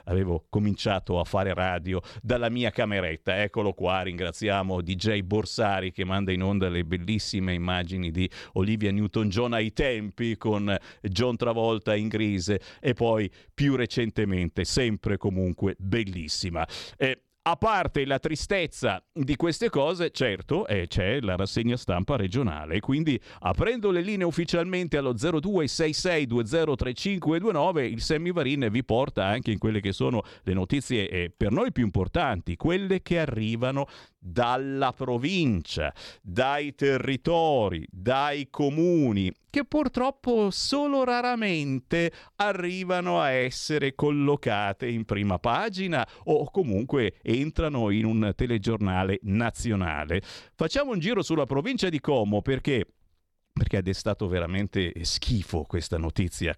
avevo cominciato a fare radio dalla mia cameretta. Eccolo qua, ringraziamo DJ Borsari che manda in onda le bellissime immagini di Olivia Newton-John ai tempi con John Travolta in grise e poi più recentemente, sempre comunque bellissima. E a parte la tristezza di queste cose, certo eh, c'è la rassegna stampa regionale, quindi aprendo le linee ufficialmente allo 0266203529, il Semivarin vi porta anche in quelle che sono le notizie eh, per noi più importanti, quelle che arrivano dalla provincia, dai territori, dai comuni che purtroppo solo raramente arrivano a essere collocate in prima pagina o comunque entrano in un telegiornale nazionale. Facciamo un giro sulla provincia di Como perché, perché è stato veramente schifo questa notizia.